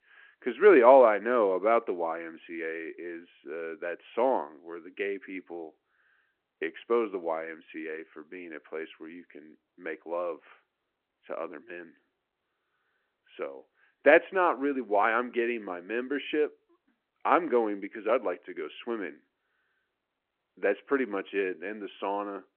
really, all I know about the YMCA is uh, that song where the gay people expose the YMCA for being a place where you can make love to other men. So, that's not really why I'm getting my membership. I'm going because I'd like to go swimming. That's pretty much it and the sauna